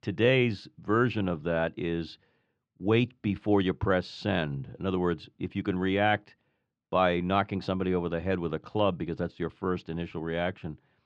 today's version of that is wait before you press send in other words if you can react by knocking somebody over the head with a club because that's your first initial reaction